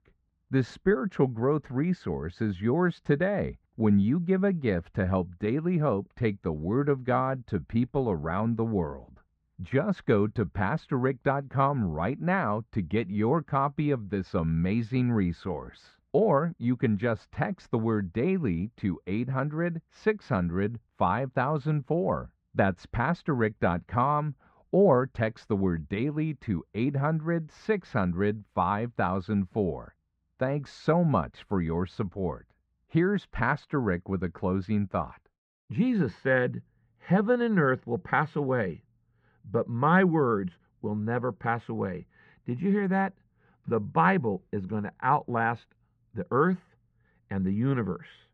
This spiritual growth resource is yours today. When you give a gift to help Daily Hope take the word of God to people around the world. Just go to PastorRick.com right now to get your copy of this amazing resource. Or you can just text the word DAILY to 800-600-5004. That's PastorRick.com or text the word DAILY to 800-600-5004. Thanks so much for your support. Here's Pastor Rick with a closing thought. Jesus said, "'Heaven and earth will pass away,' but my words will never pass away did you hear that the bible is going to outlast the earth and the universe